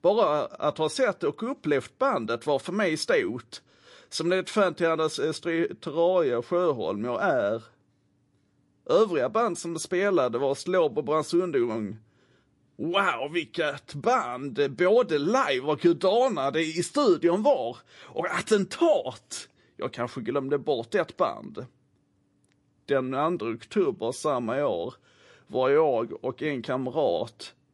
Bara att ha sett och upplevt bandet var för mig stort, som ett fan till Anders och Sjöholm. Jag är. Övriga band som spelade var Slåb och Bransundung- Wow, vilket band! Både live och hurdana det i studion var. Och Attentat! Jag kanske glömde bort ett band. Den 2 oktober samma år var jag och en kamrat